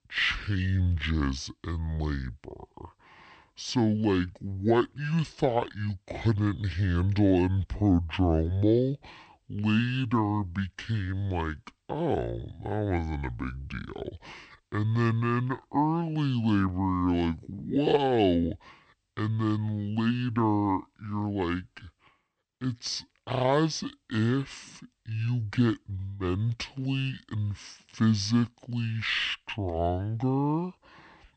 changes in labor. So, like what you thought you couldn't handle in prodromal later became like, oh, that wasn't a big deal. And then in early labor, you're like, whoa. And then later, you're like, it's as if you get mentally and physically stronger